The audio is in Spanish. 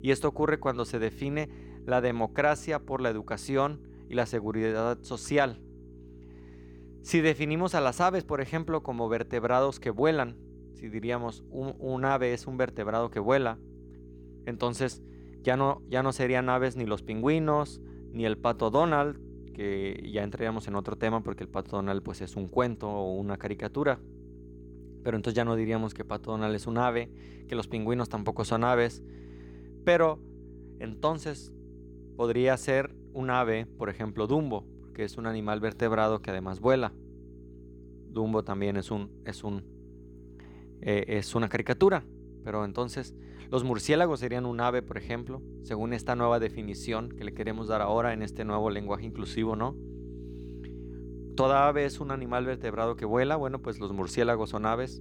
Y esto ocurre cuando se define la democracia por la educación y la seguridad social. Si definimos a las aves, por ejemplo, como vertebrados que vuelan, si diríamos un, un ave es un vertebrado que vuela, entonces ya no, ya no serían aves ni los pingüinos, ni el pato Donald, que ya entraríamos en otro tema porque el Pato Donald pues, es un cuento o una caricatura. Pero entonces ya no diríamos que Pato Donald es un ave, que los pingüinos tampoco son aves. Pero entonces podría ser un ave, por ejemplo, Dumbo. Que es un animal vertebrado que además vuela. Dumbo también es un. Es, un eh, es una caricatura. Pero entonces, los murciélagos serían un ave, por ejemplo, según esta nueva definición que le queremos dar ahora, en este nuevo lenguaje inclusivo, ¿no? Toda ave es un animal vertebrado que vuela. Bueno, pues los murciélagos son aves.